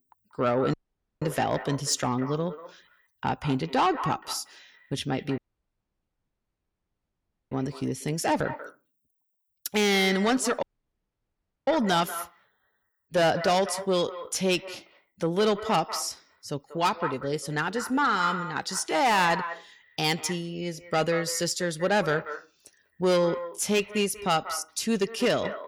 grow and develop into strong little uh, painted dog pups, which might be one of the cutest things ever. And once they're old enough, the adults will take the little pups so cooperatively so not just mom not just dad aunties brothers sisters whatever will take these pups to the kill